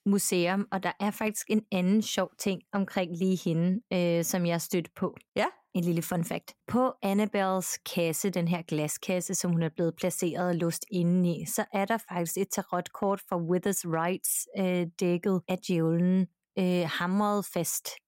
museum, og der er faktisk en anden sjov ting omkring lige hende, øh, som jeg stødte på. Ja, en lille fun fact. På Annabelles kasse, den her glaskasse, som hun er blevet placeret og låst i, så er der faktisk et tarotkort fra Withers Rights, øh, dækket af djulen, øh, hamret fast